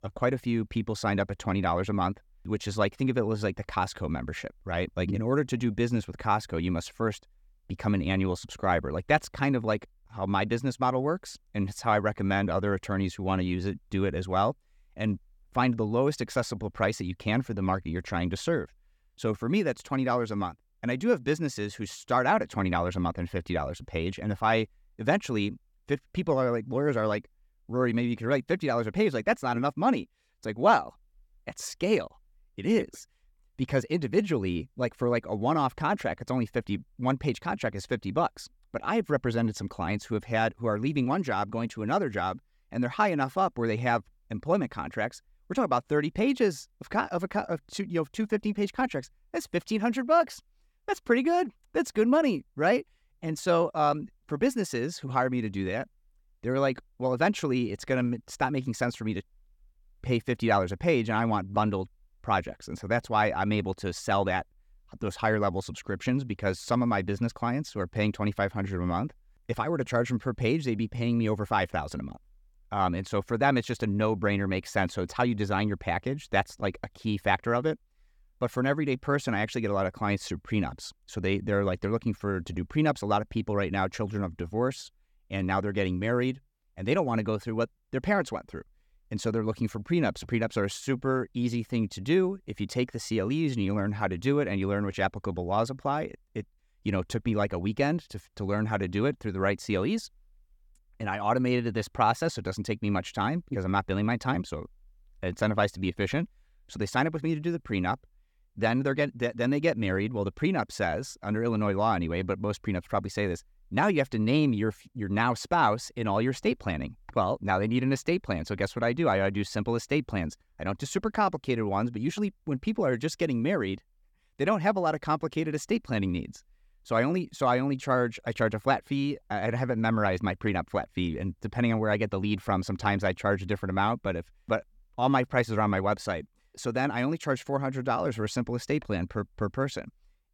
a, quite a few people signed up at $20 a month which is like think of it as like the costco membership right like in order to do business with costco you must first become an annual subscriber like that's kind of like how my business model works and it's how i recommend other attorneys who want to use it do it as well and find the lowest accessible price that you can for the market you're trying to serve so for me that's $20 a month and i do have businesses who start out at $20 a month and $50 a page and if i eventually People are like lawyers are like Rory. Maybe you could write fifty dollars a page. Like that's not enough money. It's like well, at scale, it is because individually, like for like a one-off contract, it's only fifty. One-page contract is fifty bucks. But I've represented some clients who have had who are leaving one job, going to another job, and they're high enough up where they have employment contracts. We're talking about thirty pages of co- of a co- of two, you know, two 15 fifteen-page contracts. That's fifteen hundred bucks. That's pretty good. That's good money, right? And so um, for businesses who hire me to do that, they're like, well eventually it's gonna stop making sense for me to pay $50 a page and I want bundled projects. And so that's why I'm able to sell that those higher level subscriptions because some of my business clients who are paying 2500 a month, if I were to charge them per page, they'd be paying me over 5,000 a month. Um, and so for them, it's just a no-brainer makes sense. So it's how you design your package. That's like a key factor of it. But for an everyday person, I actually get a lot of clients through prenups. So they they're like they're looking for to do prenups. A lot of people right now, children of divorce, and now they're getting married and they don't want to go through what their parents went through. And so they're looking for prenups. Prenups are a super easy thing to do. If you take the CLEs and you learn how to do it and you learn which applicable laws apply, it you know took me like a weekend to to learn how to do it through the right CLEs. And I automated this process. So it doesn't take me much time because I'm not billing my time. So I incentivize to be efficient. So they sign up with me to do the prenup they get then they get married well the prenup says under Illinois law anyway but most prenups probably say this now you have to name your your now spouse in all your estate planning well now they need an estate plan so guess what I do I do simple estate plans I don't do super complicated ones but usually when people are just getting married they don't have a lot of complicated estate planning needs so I only so I only charge I charge a flat fee I haven't memorized my prenup flat fee and depending on where I get the lead from sometimes I charge a different amount but if but all my prices are on my website. So then, I only charge four hundred dollars for a simple estate plan per, per person,